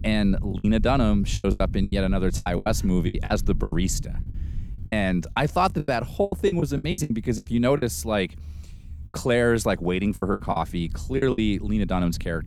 and lena dunham shows up in yet another ty west movie as the barista and I thought that that whole thing was amazing, because if you notice, like Claire's like waiting for her coffee. Clearly, Lena Dunham's